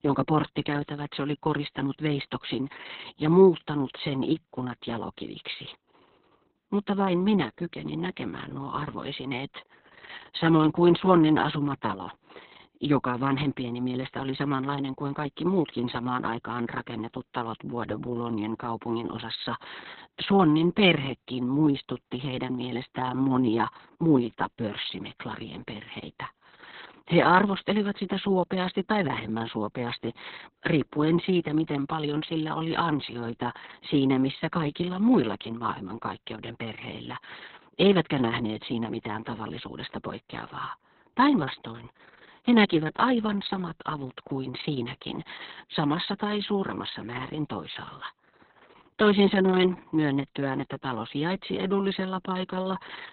jonka porttikäytävät se oli koristanut veistoksin ja muuttanut sen ikkunat jalokiviksi. Mutta vain minä kykenin näkemään nuo arvoisineet, samoin kuin Suonnin asumatalo joka vanhempieni mielestä oli samanlainen kuin kaikki muutkin samaan aikaan rakennetut talot Bulonjen kaupungin osassa, Suonnin perhekin muistutti heidän mielestään monia muita pörssimeklarien perheitä. He arvostelivat sitä suopeasti tai vähemmän suopeasti, riippuen siitä, miten paljon sillä oli ansioita siinä, missä kaikilla muillakin maailmankaikkeuden perheillä. Eivätkä nähneet siinä mitään tavallisuudesta poikkeavaa. Päinvastoin. He näkivät aivan samat avut kuin siinäkin, samassa tai suuremmassa määrin toisaalla. Toisin sanoen, myönnettyään, että talo sijaitsi edullisella paikalla,